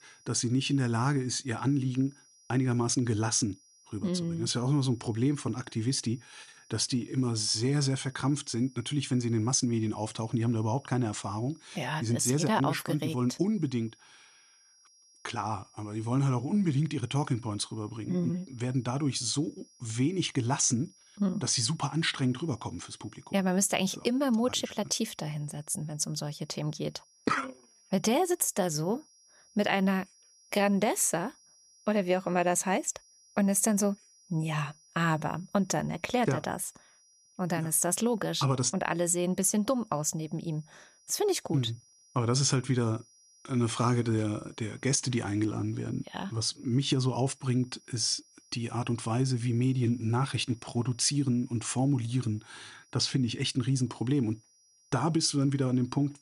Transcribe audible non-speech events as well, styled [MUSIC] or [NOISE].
dass sie nicht in der Lage ist, ihr Anliegen einigermaßen gelassen rüberzubringen. Mm. Das ist ja auch immer so ein Problem von Aktivisti, dass die immer sehr, sehr verkrampft sind. Natürlich, wenn sie in den Massenmedien auftauchen, die haben da überhaupt keine Erfahrung. Ja, die sind das sehr, sehr aufgeregt. Die wollen unbedingt. Klar, aber die wollen halt auch unbedingt ihre Talking Points rüberbringen mhm. und werden dadurch so wenig gelassen, mhm. dass sie super anstrengend rüberkommen fürs Publikum. Ja, man müsste eigentlich also, immer mochi dahinsetzen, wenn es um solche Themen geht. [LAUGHS] Weil der sitzt da so mit einer Grandessa oder wie auch immer das heißt und ist dann so, ja, aber. Und dann erklärt ja. er das. Und dann ja. ist das logisch. Aber das und alle sehen ein bisschen dumm aus neben ihm. Das finde ich gut. Mhm. Aber das ist halt wieder. Eine Frage der, der Gäste, die eingeladen werden. Ja. Was mich ja so aufbringt, ist die Art und Weise, wie Medien Nachrichten produzieren und formulieren. Das finde ich echt ein Riesenproblem. Und da bist du dann wieder an dem Punkt,